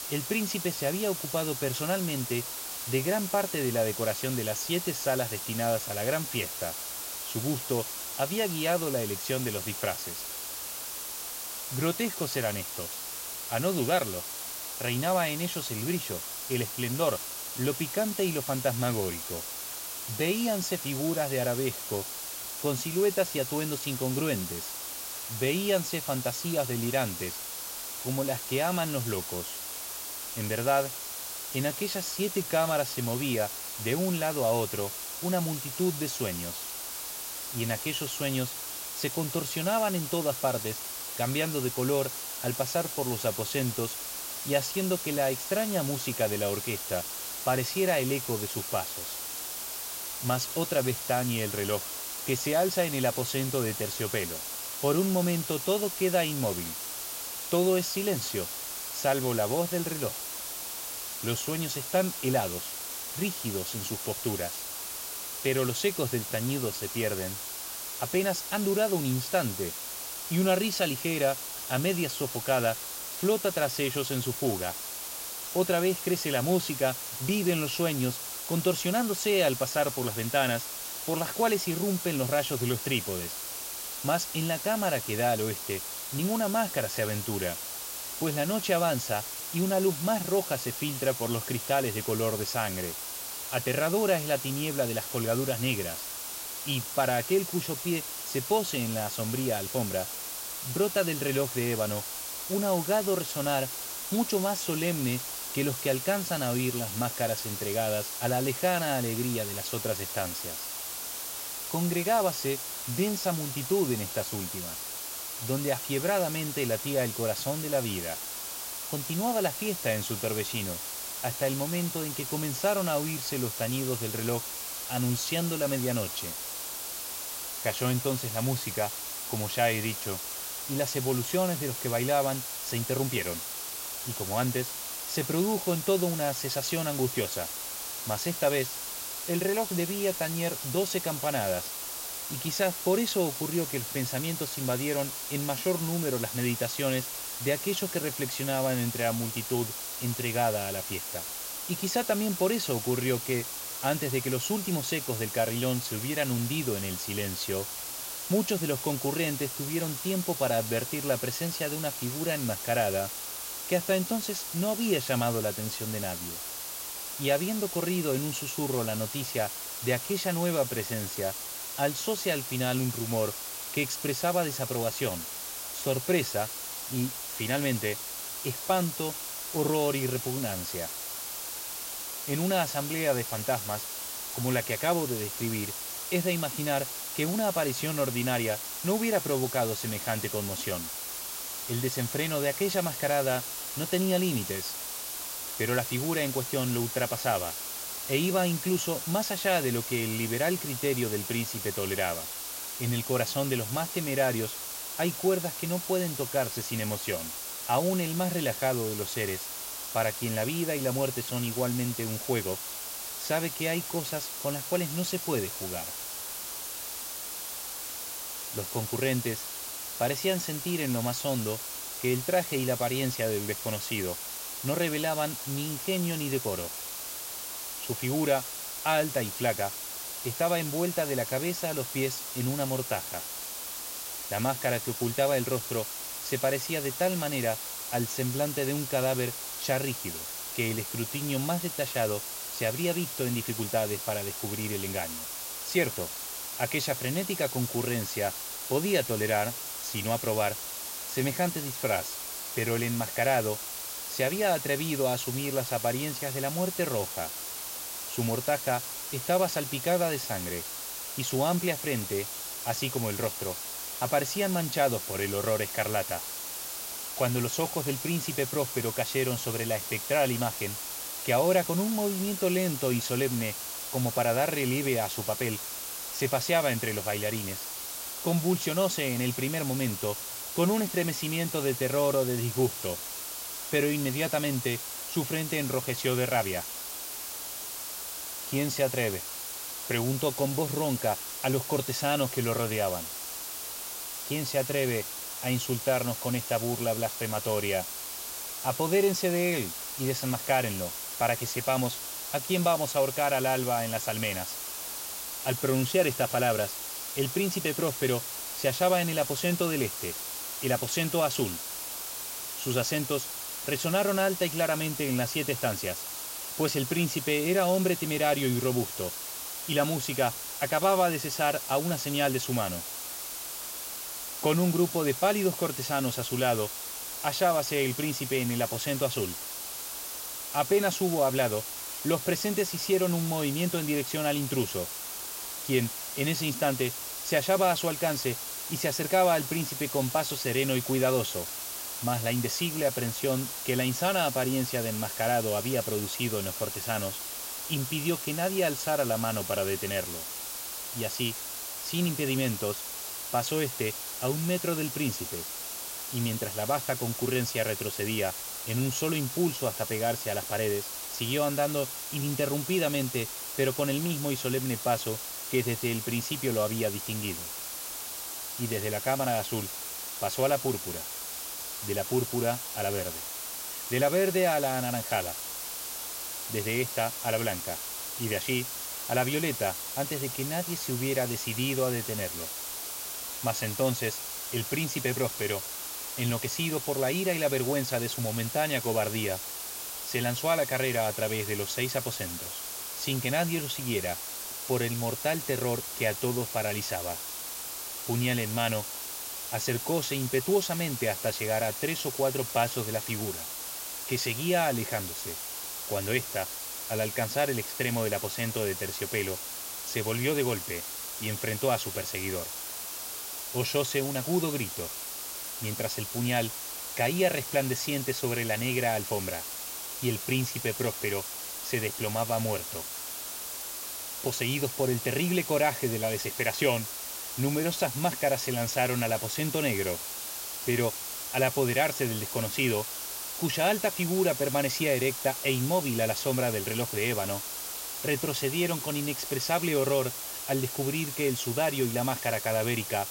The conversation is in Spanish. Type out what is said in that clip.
El príncipe se había ocupado personalmente de gran parte de la decoración de las siete salas destinadas a la gran fiesta. Su gusto había guiado la elección de los disfraces. Grotescos eran estos, a no dudarlo. Reinaba en ellos el brillo, el esplendor, lo picante y lo fantasmagórico. Veíanse figuras de arabesco con siluetas y atuendos incongruentes. Veíanse fantasías delirantes, como las que aman los locos. En verdad, en aquellas siete cámaras se movía, de un lado a otro, una multitud de sueños. Y en aquellos sueños se contorsionaban en todas partes, cambiando de color al pasar por los aposentos y haciendo que la extraña música de la orquesta pareciera el eco de sus pasos. Mas otra vez tañe el reloj, que se alza en el aposento de terciopelo. Por un momento todo queda inmóvil. Todo es silencio, salvo la voz del reloj. Los sueños están helados, rígidos en sus posturas. Pero los ecos del tañido se pierden. Apenas han durado un instante, y una risa ligera, a medias sofocada, flota tras ellos en su fuga. Otra vez crece la música, viven los sueños, contorsionándose al pasar por las ventanas, por las cuales irrumpen los rayos de los trípodes. Mas en la cámara que da al oeste, ninguna máscara se aventura pues la noche avanza y una luz más roja se filtra por los cristales de color de sangre aterradora es la tiniebla de las colgaduras negras y para aquel cuyo pie se pose en la sombría alfombra brota del reloj de ébano un ahogado resonar mucho más solemne que los que alcanzan a oír las máscaras entregadas a la lejana alegría de las otras estancias congregábase densa multitud en estas últimas donde afiebradamente latía el corazón de la vida. Continuaba la fiesta en su terbellino, hasta el momento en que comenzaron a oírse los tañidos del reloj anunciando la medianoche. Cayó entonces la música, como ya he dicho, y las evoluciones de los que bailaban se interrumpieron. Y como antes, se produjo en todo una cesación angustiosa. Mas esta vez, el reloj debía tañer doce campanadas y quizás por eso ocurrió que los pensamientos invadieron en mayor número las meditaciones de aquellos que reflexionaban entre la multitud entregada a la fiesta y quizá también por eso ocurrió que antes de que los últimos ecos del carrilón se hubieran hundido en el silencio muchos de los concurrentes tuvieron tiempo para advertir la presencia de una figura enmascarada que hasta entonces no había llamado la atención de nadie y habiendo corrido en un susurro la noticia de aquella nueva presencia alzóse al final un rumor que expresaba desaprobación, sorpresa y, finalmente, espanto, horror y repugnancia. En una asamblea de fantasmas, como la que acabo de describir, es de imaginar que una aparición ordinaria no hubiera provocado semejante conmoción. El desenfreno de aquella mascarada no tenía límites, pero la figura en cuestión lo ultrapasaba e iba incluso más allá de lo que el liberal criterio del príncipe toleraba. En el corazón de los más temerarios hay cuerdas que no pueden tocarse sin emoción. Aún el más relajado de los seres, para quien la vida y la muerte son igualmente un juego, sabe que hay cosas con las cuales no se puede jugar. Los concurrentes parecían sentir en lo más hondo que el traje y la apariencia del desconocido no revelaban ni ingenio ni decoro. Su figura, alta y flaca, estaba envuelta de la cabeza a los pies en una mortaja. La máscara que ocultaba el rostro se parecía de tal manera al semblante de un cadáver ya rígido, que el escrutinio más detallado se habría visto en dificultades para descubrir el engaño. Cierto, aquella frenética concurrencia podía tolerar, si no aprobar, semejante disfraz, pero el enmascarado se había atrevido a asumir las apariencias de la muerte roja. Su mortaja estaba salpicada de sangre, y su amplia frente, así como el rostro, aparecían manchados por el horror escarlata. Cuando los ojos del príncipe próspero cayeron sobre la espectral imagen, que ahora con un movimiento lento y solemne, como para dar relieve a su papel, se paseaba entre los bailarines, convulsionóse en el primer momento con un estremecimiento de terror o de disgusto, pero inmediatamente su frente enrojeció de rabia. ¿Quién se atreve? preguntó con voz ronca a los cortesanos que lo rodeaban. ¿Quién se atreve a insultarnos con esta burla blasfematoria? Apodérense de él y desenmascárenlo, para que sepamos a quién vamos a ahorcar al alba en las almenas. Al pronunciar estas palabras, el príncipe Próspero se hallaba en el aposento del Este, el aposento azul. Sus acentos resonaron alta y claramente en las siete estancias pues el príncipe era hombre temerario y robusto, y la música acababa de cesar a una señal de su mano. Con un grupo de pálidos cortesanos a su lado, hallábase el príncipe en el aposento azul. Apenas hubo hablado, los presentes hicieron un movimiento en dirección al intruso, quien, en ese instante, se hallaba a su alcance y se acercaba al príncipe con paso sereno y cuidadoso. Mas la indecible aprensión que la insana apariencia de enmascarado había producido en los cortesanos impidió que nadie alzara la mano para detenerlo. Y así, sin impedimentos, pasó éste a un metro del príncipe. Y mientras la vasta concurrencia retrocedía en un solo impulso hasta pegarse a las paredes, siguió andando ininterrumpidamente, pero con el mismo y solemne paso que desde el principio lo había distinguido. Y desde la cámara azul pasó a la púrpura de la púrpura a la verde, de la verde a la anaranjada, desde ésta a la blanca y de allí a la violeta antes de que nadie se hubiera decidido a detenerlo. Mas entonces el príncipe Próspero, enloquecido por la ira y la vergüenza de su momentánea cobardía, se lanzó a la carrera a través de los seis aposentos, sin que nadie lo siguiera, por el mortal terror que a todos paralizaba. Puñal en mano, acercóse impetuosamente hasta llegar a tres o cuatro pasos de la figura, que seguía alejándose, cuando ésta, al alcanzar el extremo del aposento de terciopelo, se volvió de golpe y enfrentó a su perseguidor. Oyóse un agudo grito, mientras el puñal caía resplandeciente sobre la negra alfombra, y el príncipe Próspero se desplomaba muerto. Poseídos por el terrible coraje de la desesperación, Numerosas máscaras se lanzaron al aposento negro, pero, al apoderarse del desconocido, cuya alta figura permanecía erecta e inmóvil a la sombra del reloj de ébano, retrocedieron con inexpresable horror al descubrir que el sudario y la máscara cadavérica